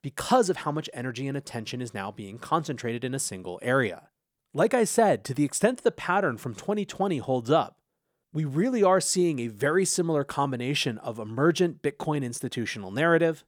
because of how much energy and attention is now being concentrated in a single area. Like I said, to the extent the pattern from 2020 holds up, we really are seeing a very similar combination of emergent Bitcoin institutional narrative